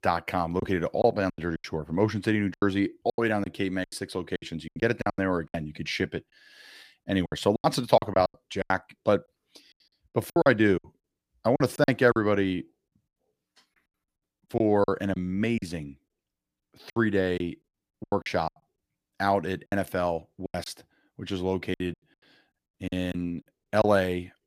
located all down the Jersey Shore from Ocean City, New Jersey, all the way down to Cape May. Six locations you can get it down there, or again, you could ship it anywhere. So, lots to talk about, Jack. But before I do, I want to thank everybody for an amazing three day workshop out at NFL West, which is located. In LA,